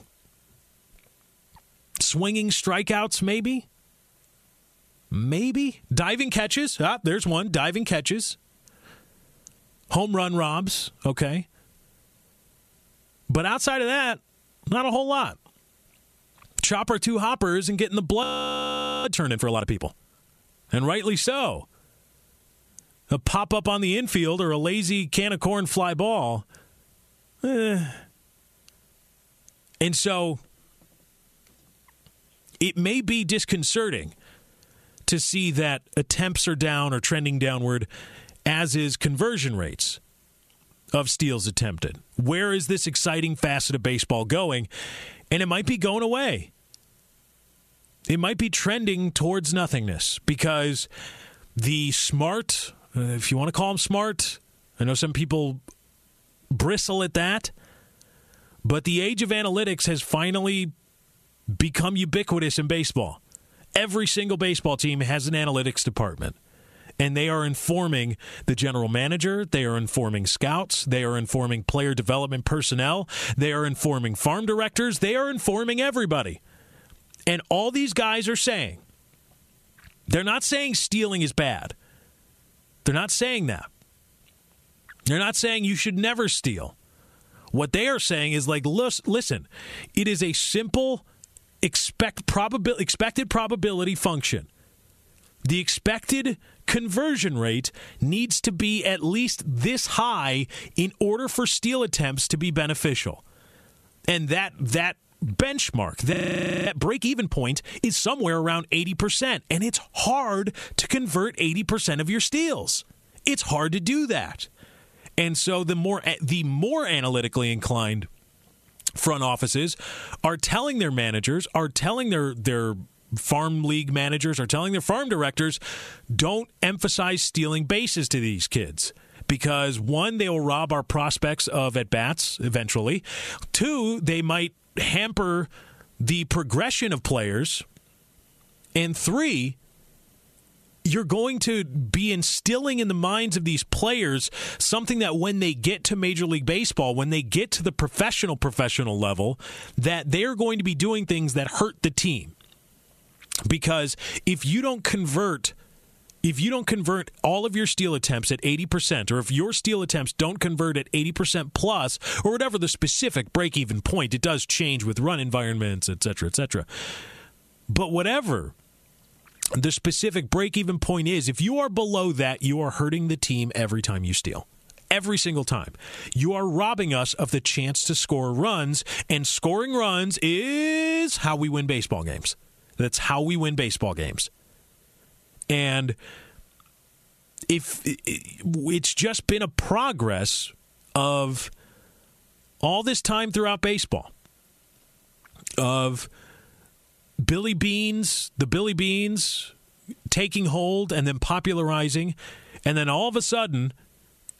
Swinging strikeouts, maybe? Maybe. Diving catches. Ah, there's one. Diving catches. Home run robs. Okay. But outside of that, not a whole lot. Chopper two hoppers and getting the blood turned in for a lot of people. And rightly so. A pop up on the infield or a lazy can of corn fly ball. Eh. And so it may be disconcerting to see that attempts are down or trending downward, as is conversion rates of steals attempted. Where is this exciting facet of baseball going? And it might be going away. It might be trending towards nothingness because the smart, if you want to call them smart, I know some people bristle at that, but the age of analytics has finally become ubiquitous in baseball. Every single baseball team has an analytics department and they are informing the general manager they are informing scouts they are informing player development personnel they are informing farm directors they are informing everybody and all these guys are saying they're not saying stealing is bad they're not saying that they're not saying you should never steal what they are saying is like listen it is a simple expect probab- expected probability function the expected conversion rate needs to be at least this high in order for steal attempts to be beneficial and that that benchmark that break even point is somewhere around 80% and it's hard to convert 80% of your steals it's hard to do that and so the more the more analytically inclined front offices are telling their managers are telling their their farm league managers are telling their farm directors don't emphasize stealing bases to these kids because one they will rob our prospects of at bats eventually two they might hamper the progression of players and three you're going to be instilling in the minds of these players something that when they get to major league baseball when they get to the professional professional level that they're going to be doing things that hurt the team because if you don't convert if you don't convert all of your steal attempts at 80%, or if your steal attempts don't convert at 80% plus, or whatever the specific break even point, it does change with run environments, et cetera, et cetera. But whatever the specific break even point is, if you are below that, you are hurting the team every time you steal, every single time. You are robbing us of the chance to score runs, and scoring runs is how we win baseball games. That's how we win baseball games and if it's just been a progress of all this time throughout baseball of billy beans the billy beans taking hold and then popularizing and then all of a sudden